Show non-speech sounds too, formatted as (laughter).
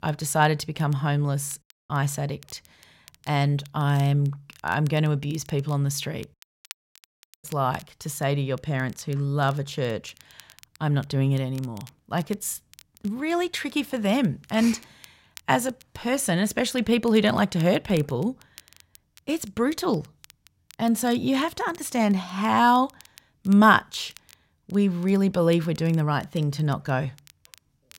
I've decided to become homeless ice addict and I'm I'm going to abuse people on the street. it's like to say to your parents who love a church, I'm not doing it anymore. Like it's really tricky for them. And (laughs) as a person, especially people who don't like to hurt people, it's brutal. And so you have to understand how much, we really believe we're doing the right thing to not go.